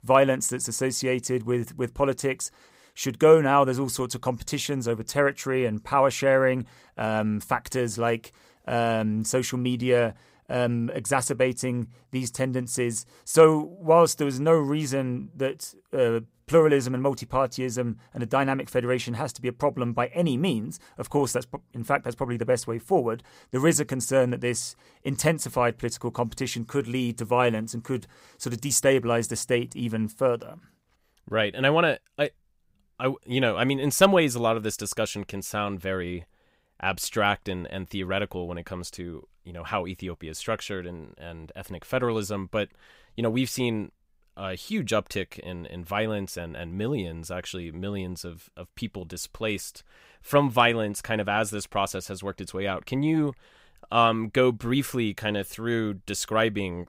violence that's associated with with politics. Should go now. There's all sorts of competitions over territory and power sharing. Um, factors like um, social media. Um, exacerbating these tendencies, so whilst there is no reason that uh, pluralism and multipartyism and a dynamic federation has to be a problem by any means, of course, that's in fact that's probably the best way forward. There is a concern that this intensified political competition could lead to violence and could sort of destabilise the state even further. Right, and I want to, I, I, you know, I mean, in some ways, a lot of this discussion can sound very abstract and, and theoretical when it comes to you know, how Ethiopia is structured and, and ethnic federalism. But, you know, we've seen a huge uptick in, in violence and, and millions, actually millions of of people displaced from violence kind of as this process has worked its way out. Can you um, go briefly kind of through describing